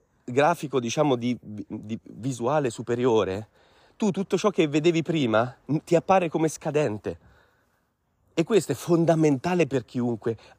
grafico, diciamo, di, di visuale superiore, tu tutto ciò che vedevi prima ti appare come scadente. E questo è fondamentale per chiunque